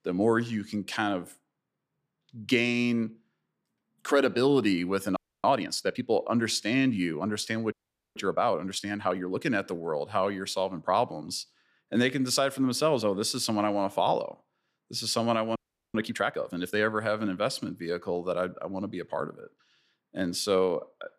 The more you can kind of gain credibility with an audience, that people understand you, understand what you're about, understand how you're looking at the world, how you're solving problems, and they can decide for themselves. Oh, this is someone I want to follow. This is someone I want to keep track of. And if they ever have an investment vehicle that I, I want to be a part of it. And so,